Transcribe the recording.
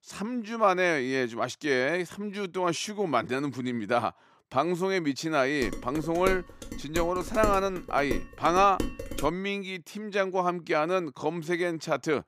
3주 만에 예좀 아쉽게 3주 동안 쉬고 만드는 분입니다. 방송에 미친 아이 방송을 진정으로 사랑하는 아이 방아 전민기 팀장과 함께하는 검색엔 차트.